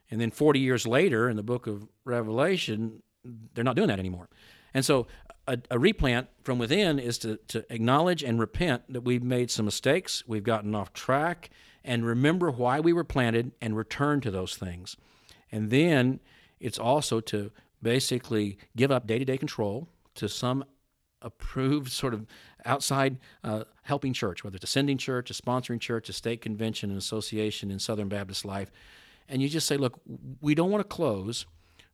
And then, 40 years later, in the book of Revelation, they're not doing that anymore. And so. A, a replant from within is to, to acknowledge and repent that we've made some mistakes, we've gotten off track, and remember why we were planted and return to those things. And then it's also to basically give up day to day control to some approved sort of outside uh, helping church, whether it's a sending church, a sponsoring church, a state convention, an association in Southern Baptist life. And you just say, look, we don't want to close.